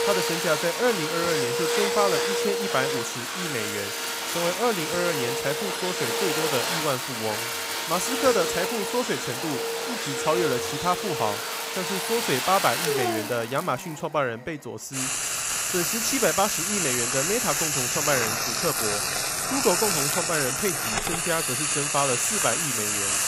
他的身价在二零二二年就蒸发了一千一百五十亿美元，成为二零二二年财富缩水最多的亿万富翁。马斯克的财富缩水程度，一举超越了其他富豪，像是缩水八百亿美元的亚马逊创办人贝佐斯，损失七百八十亿美元的 Meta 共同创办人祖克伯，Google 共同创办人佩吉身家则是蒸发了四百亿美元。